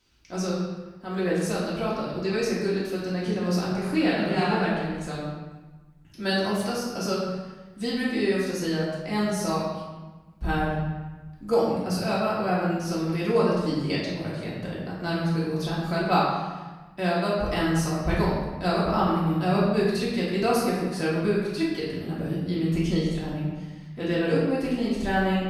Alltså, han blev helt sönderpratad. Och det var ju så här gulligt för att den här killen var så engagerad ja. och ville verkligen liksom. Men oftast, alltså, vi brukar ju ofta säga att en sak per gång, alltså öva och även som det är rådet vi ger till våra klienter att när de ska gå och träna själva öva på en sak per gång. Öva på andningen, öva på buktrycket. Idag ska jag fokusera på buktrycket i mina böj i min teknikträning. Jag delar upp min teknikträning